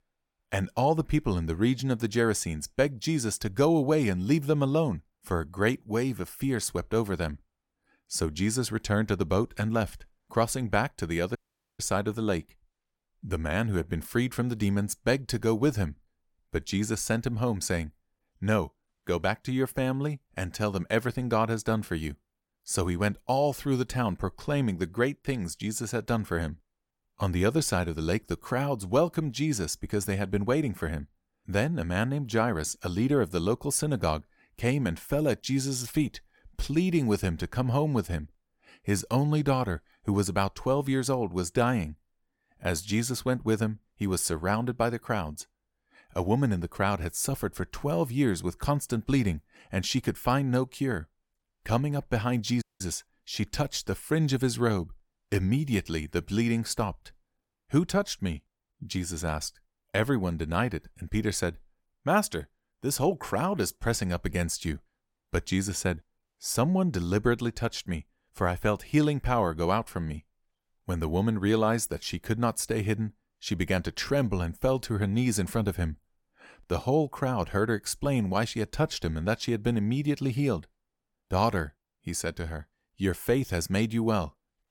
And all the people in the region of the Gerasenes begged Jesus to go away and leave them alone, for a great wave of fear swept over them. So Jesus returned to the boat and left, crossing back to the other side of the lake. The man who had been freed from the demons begged to go with him, but Jesus sent him home, saying, No, go back to your family and tell them everything God has done for you. So he went all through the town proclaiming the great things Jesus had done for him. On the other side of the lake, the crowds welcomed Jesus because they had been waiting for him. Then a man named Jairus, a leader of the local synagogue, came and fell at Jesus' feet, pleading with him to come home with him. His only daughter, who was about twelve years old, was dying. As Jesus went with him, he was surrounded by the crowds. A woman in the crowd had suffered for twelve years with constant bleeding, and she could find no cure. Coming up behind Jesus, she touched the fringe of his robe. Immediately, the bleeding stopped. Who touched me? Jesus asked. Everyone denied it, and Peter said, Master, this whole crowd is pressing up against you. But Jesus said, Someone deliberately touched me, for I felt healing power go out from me. When the woman realized that she could not stay hidden, she began to tremble and fell to her knees in front of him. The whole crowd heard her explain why she had touched him and that she had been immediately healed. Daughter, he said to her, your faith has made you well.